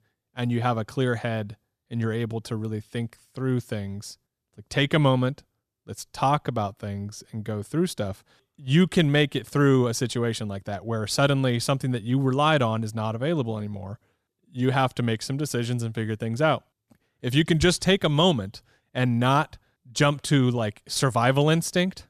and you have a clear head and you're able to really think through things like take a moment let's talk about things and go through stuff you can make it through a situation like that where suddenly something that you relied on is not available anymore you have to make some decisions and figure things out if you can just take a moment and not jump to like survival instinct